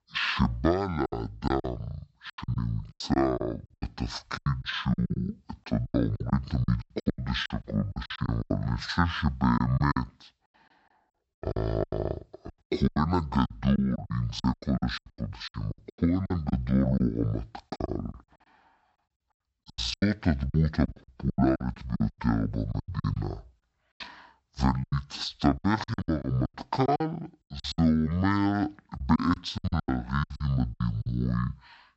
שבא לאדם שנמצא בתפקיד שהוא אתה יודע אומרים תמיד קודש הקודשים אבל אני חושב שבאמת הכהן הגדול אם זה קודש הקודשים הכהן הגדול הוא רמטכ״ל. זאת הדמות הפופולרית ביותר במדינה. ולהצטבח עם הרמטכ״ל זה אומר בעצם לריב עם הדימוי